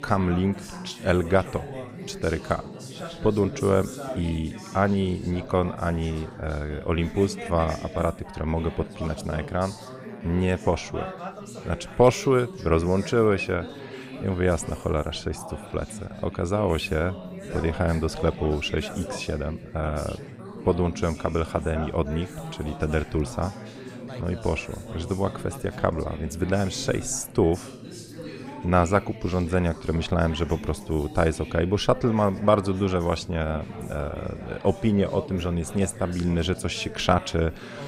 Cam Link Elgato 4K. Podłączyłem i ani Nikon, ani Olympus, dwa aparaty, które mogę podpinać na ekran, nie poszły. Znaczy poszły, rozłączyły się i mówię jasno, cholera, 600 w plecy. Okazało się, podjechałem do sklepu 6X7, podłączyłem kabel HDMI od nich, czyli tulsa, no i poszło. Także to była kwestia kabla, więc wydałem 600. Na zakup urządzenia, które myślałem, że po prostu ta jest ok bo Shuttle ma bardzo duże właśnie e, opinie o tym, że on jest niestabilny, że coś się krzaczy,